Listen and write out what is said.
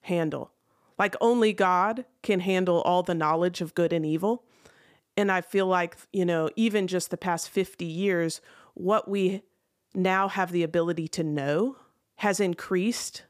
Handle. Like only God can handle all the knowledge of good and evil. And I feel like, you know, even just the past 50 years, what we now have the ability to know has increased.